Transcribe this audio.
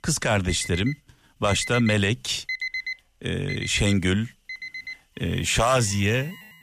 kız kardeşlerim başta Melek, Şengül, Şaziye